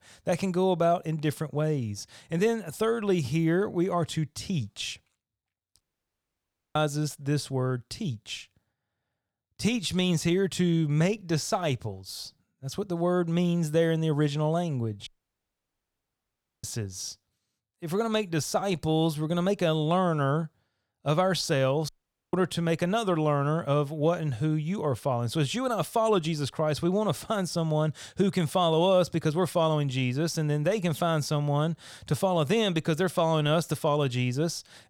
that can go about in different ways. And then, thirdly, here we are to teach. emphasizes this word teach. Teach means here to make disciples. That's what the word means there in the original language. apprentices. If we're going to make disciples, we're going to make a learner of ourselves order to make another learner of what and who you are following. So, as you and I follow Jesus Christ, we want to find someone who can follow us because we're following Jesus. And then they can find someone to follow them because they're following us to follow Jesus.